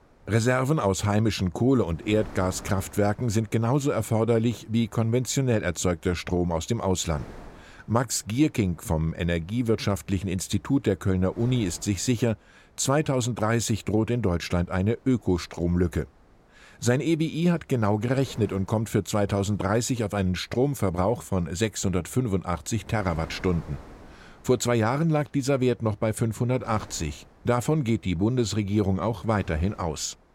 Reserven aus heimischen Kohle- und Erdgaskraftwerken sind genauso erforderlich wie konventionell erzeugter Strom aus dem Ausland. Max Gierking vom Energiewirtschaftlichen Institut der Kölner Uni ist sich sicher, 2030 droht in Deutschland eine Ökostromlücke. Sein EBI hat genau gerechnet und kommt für 2030 auf einen Stromverbrauch von 685 Terawattstunden. Vor zwei Jahren lag dieser Wert noch bei 580. Davon geht die Bundesregierung auch weiterhin aus.